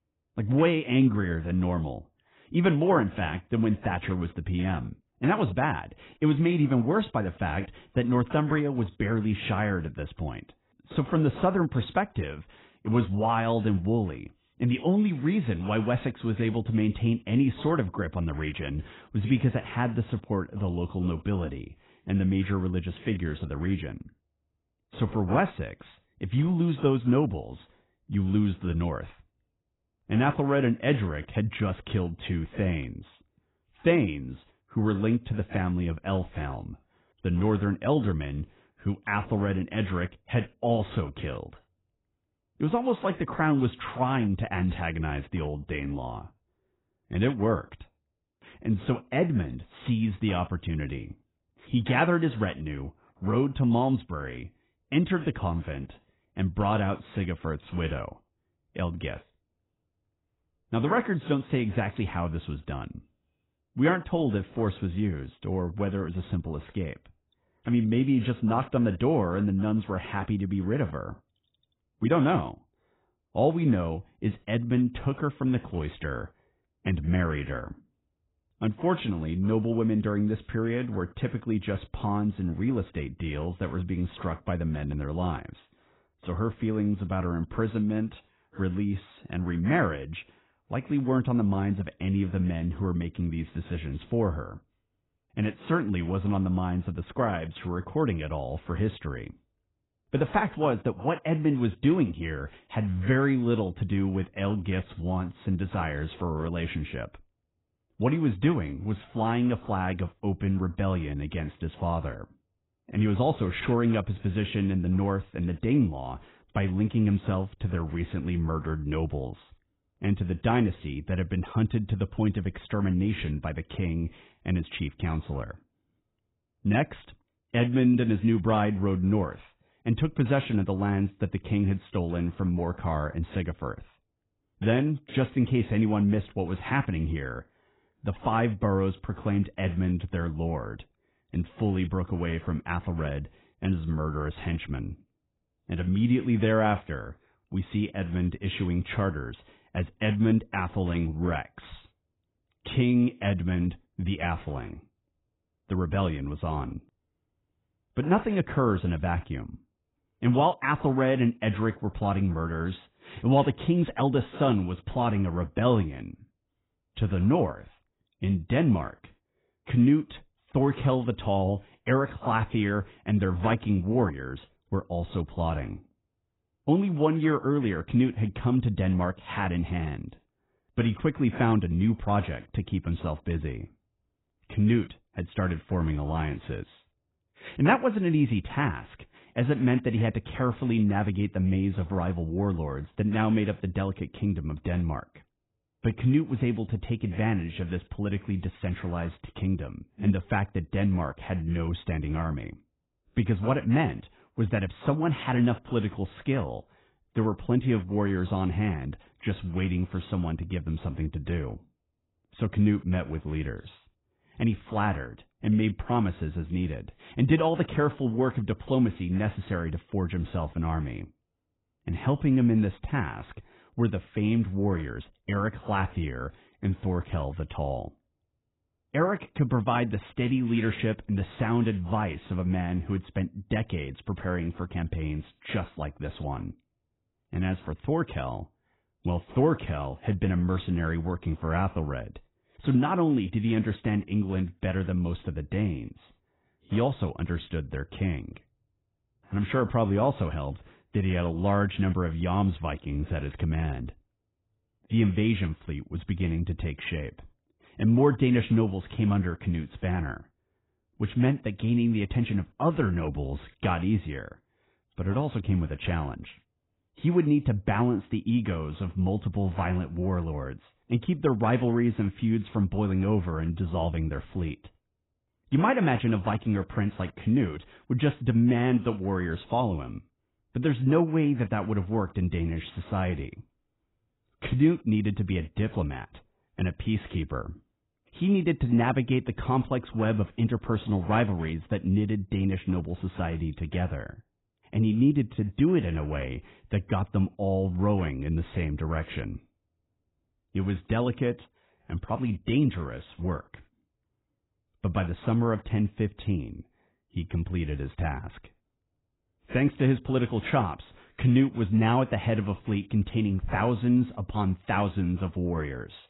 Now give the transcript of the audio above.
Like, way angrier than normal. Even more, in fact, than when Thatcher was the PM. And that was bad. It was made even worse by the fact that Northumbria was barely shired at this point. So, from the southern perspective, it was wild and woolly. And the only reason why Wessex was able to maintain any sort of grip on the region was because it had the support of the local nobility and the major religious figures of the region. So, for Wessex, if you lose those nobles, you lose the north. And Athelred and Edric had just killed two Thanes. Thanes, who were linked to the family of Elfhelm, the northern eldermen who Athelred and Edric had also killed. It was almost like the crown was trying to antagonize the old Dane law. And it worked. And so Edmund seized the opportunity. He gathered his retinue, rode to Malmesbury, entered the convent, and brought out Sigefrith's widow, Eldgith now the records don't say exactly how this was done we aren't told if force was used or whether it was a simple escape i mean maybe he just knocked on the door and the nuns were happy to be rid of her we don't know all we know is edmund took her from the cloister and married her. unfortunately noblewomen during this period were typically just pawns in real estate deals that were being struck by the men in their lives so her feelings about her imprisonment release and remarriage. Likely weren't on the minds of any of the men who were making these decisions for her, and it certainly wasn't on the minds of the scribes who were recording it all for history. But the fact was that what Edmund was doing here had very little to do with Elgif's wants and desires for a relationship. What he was doing was flying a flag of open rebellion against his father, and he was also shoring up his position in the north and the Danelaw by linking himself to their recently murdered nobles and to the dynasty that had been hunted to the point of extermination by the king and his chief counselor. Next, Edmund and his new bride rode north, and took possession of the lands that the king had stolen from Morcar and Sigafirth. Then, just in case anyone missed what was happening here, the five boroughs proclaimed Edmund their lord, and fully broke away from Athelred and his murderous henchmen. And immediately thereafter we see Edmund issuing charters as Edmund Atheling Rex King Edmund the Atheling. The rebellion was on. But nothing occurs in a vacuum. And while Athelred and Edric were plotting murders, and while the king's eldest son was plotting a rebellion, to the north, in Denmark, Canute, Thorkell the Tall, Eric Lathier, and their Viking warriors were also plotting. Only one year earlier, Knut had come to Denmark hat in hand. But he quickly found a new project to keep himself busy. Knut had started forming alliances. And that wasn't an easy task, as it meant that he had to carefully navigate the maze of rival warlords that now made up the delicate kingdom of Denmark. But Knut was able to take advantage of this politically decentralized kingdom and the fact that Denmark had no standing army. Because what it meant was that if someone had enough political skill, there were plenty of warriors on hand just waiting for someone to give them something to do. So Canute met with leaders, and he flattered and made promises as needed, and did all the careful work of diplomacy necessary to forge himself an army. And helping him in this task were the famed warriors Eric Lathier and Thorkel the Tall. Eric could provide the steady leadership and the sound advice of a man who had spent decades preparing for campaigns just like this one. And as for Thorkel, well, Thorkel had been a mercenary working for Athelred, so not only did he understand England better than most of the Danes, he also understood their king. And I'm sure it probably also helped that he had a large number of Jomsvikings at his command. The invasion fleet was beginning to take shape. And more Danish nobles came under Knut's banner, which meant that gaining the attention of other nobles got easier. But it also came with a challenge: he would need to balance the egos of multiple violent warlords and keep their rivalries and feuds from boiling over and dissolving their fleet. You might imagine a Viking or prince like Canute would just demand the warriors follow him, but there's no way that that would have worked in Danish society. Knut needed to be a diplomat. And a peacekeeper. He needed to navigate the complex web of interpersonal rivalries that knitted Danish noble society together. And he needed to do it in a way that got them all rowing in the same direction. It was delicate and probably dangerous work. But by the summer of 1015, he completed his task. Thanks to his political chops, Canute was now at the head of a fleet containing thousands upon thousands of warriors.